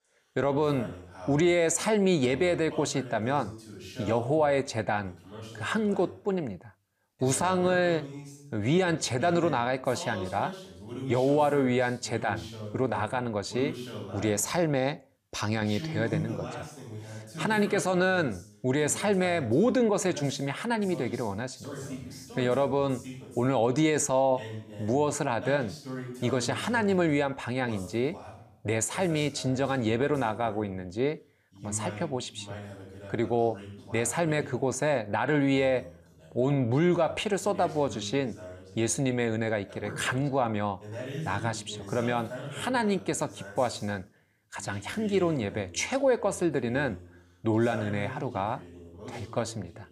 여러분, 우리의 삶이 예배될 곳이 있다면 여호와의 제단 그한 곳뿐입니다. 우상을 위한 제단으로 나아갈 것이 아니라 여호와를 위한 제단으로 나아가는 것이 우리의 삶의 방향이 되어야 되는 거죠. 하나님께서는 우리의 삶의 모든 것의 중심이 하나님이 되기를 원하십니다. 여러분, 오늘 어디에서 무엇을 하든 이것이 하나님을 위한 방향인지, 내 삶이 진정한 예배로 나가고 있는지 한번 살펴보십시오. 그리고 내 삶의 그곳에 나를 위해 온 물과 피를 쏟아부어 주신 예수님의 은혜가 있기를 간구하며 나가십시오. 그러면 하나님께서 기뻐하시는 가장 향기로운 예배, 최고의 것을 드리는 놀란 은혜의 하루가 될 것입니다.